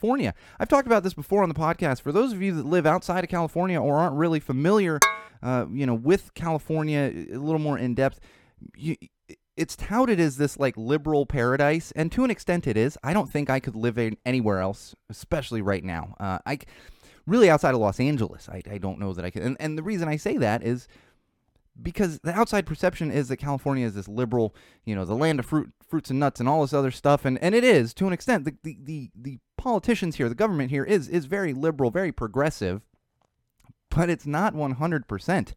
I've talked about this before on the podcast. For those of you that live outside of California or aren't really familiar, uh, you know, with California a little more in depth, you, it's touted as this like liberal paradise, and to an extent it is. I don't think I could live in anywhere else, especially right now. Uh, I. Really outside of Los Angeles. I I don't know that I can and, and the reason I say that is because the outside perception is that California is this liberal, you know, the land of fruit fruits and nuts and all this other stuff, and, and it is, to an extent. The, the the the politicians here, the government here is is very liberal, very progressive, but it's not one hundred percent.